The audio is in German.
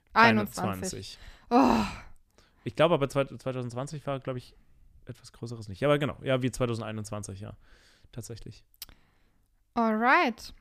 21. 21. Oh. Ich glaube aber 2020 war, glaube ich etwas Größeres nicht. Aber genau, ja, wie 2021, ja. Tatsächlich. Alright.